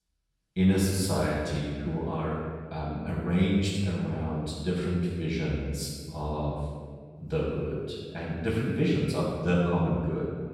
in a society who are um, arranged around different visions of the good and different visions of the common good